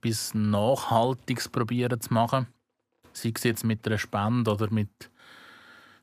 Nachhaltiges probieren zu machen. Sei es jetzt mit einer Spende oder mit.